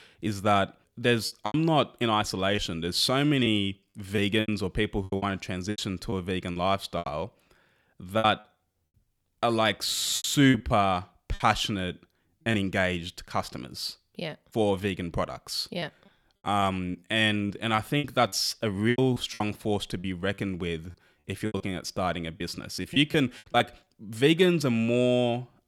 is that there's, I'm not in isolation. There's so many vegans or people who want to transition to a vegan lifestyle that are like super passionate and engaged customers yeah. for vegan products. Yeah. Um, and, and I think that's a real strong force to be reckoned with if you're looking at starting a business. If you can... Like, vegans are more...